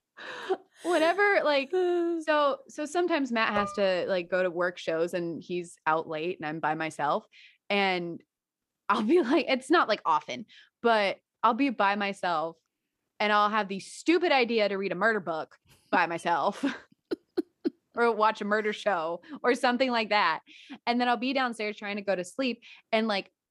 Whatever, like so so sometimes Matt has to like go to work shows and he's out late and I'm by myself and I'll be like, it's not like often, but I'll be by myself and I'll have the stupid idea to read a murder book by myself or watch a murder show or something like that. and then I'll be downstairs trying to go to sleep and like